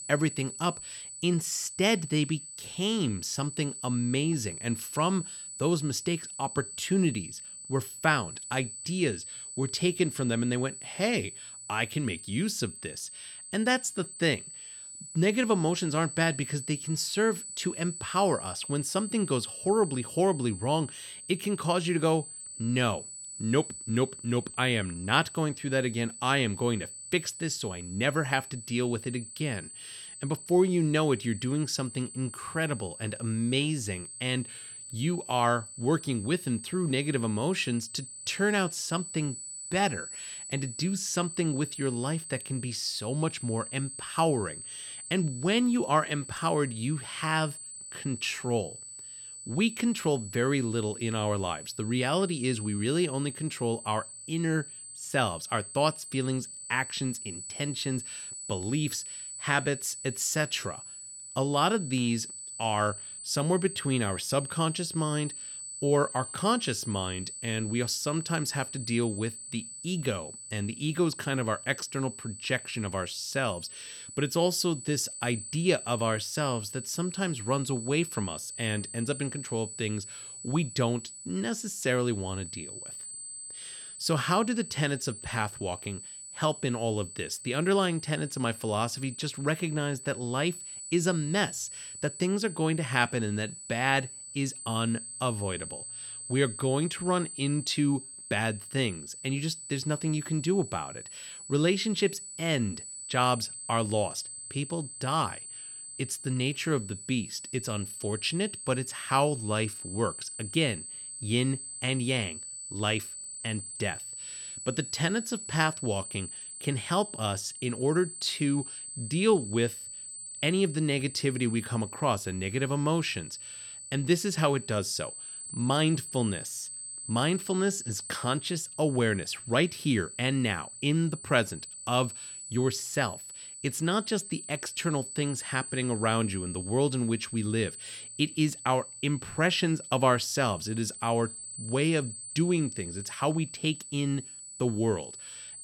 everything up, instead they became something amazing. And from those mistakes, opportunities were found, ideas were taken from them, and they went, hey, I can make use of this. And that's the thing negative emotions aren't bad because they can serve to empower us. When something goes horribly, horribly wrong, it can cause you to go, no. Nope, nope, nope. I am not going through that again. I am going to fix this so I never have to deal with it again. And before you know it, you're doing something incredible and amazing. And you are working with and through negative emotions to turn out something better and to do something with your life that can be so much more empowering. And when you are empowered, you have control. We control very little in our lives. The reality is we really only control our inner selves, our thoughts, feelings, actions, intentions, beliefs, habits, etc. A lot of these are somewhere between our subconscious mind or our conscious mind, and we sometimes have to deal with the ego. And the ego is kind of our external projection of ourselves. But it's also this idea of ourselves that sometimes runs away from us and ends up in control of things we don't necessarily want to deal with. So, how do the tenets of pathwalking help in all of this? The underlying tenets of my philosophy just recognize that life is a mess, that things are going to happen, and that bad is unavoidable we're going to run into bad things and you just there's nothing you can do about it relationships end jobs are lost people die it's the nature of the beast it's unfortunate but it's how life works again yin and yang life and death but the tenets of pathwalking can help us in order to deal with any of the negativity we come across and negative emotions and this is how it does so mindfulness. Mindfulness is conscious awareness right here and now in the present of yourself. It's not just the external things happening around you in the world in which we live, it is our impressions of ourselves, it is our way of doing things, it's how we take in the world.